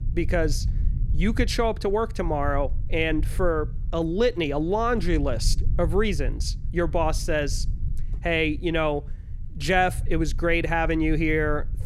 because you could show up to work tomorrow and for a litany, a laundry list of reasons your boss says, Hey, you know, Jeff, it was great having you here.